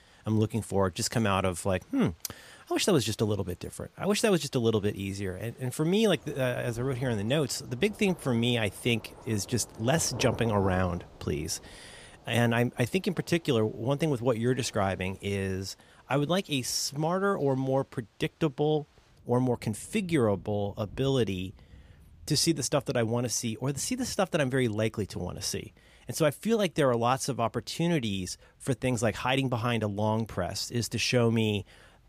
am looking for, just come out of like, hmm, I wish that was just a little bit different. I wish that was just a little bit easier. And, and for me, like uh, as I wrote here in the notes, the big theme for me, I think, is just less jumping around, please and I, I think in particular one thing with what you're describing is i would like a smarter or more predictable or more configurable ability to see the stuff that i want to see or to see the stuff that i'm very likely to want to see and so i feel like there are lots of opportunities for things like hiding behind a long press is to show me